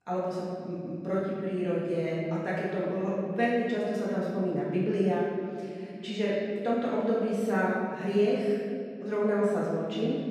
alebo sa proti prírode a takéto, veľmi často sa tam spomína Biblia. Čiže v tomto období sa hriech zrovnal sa zločin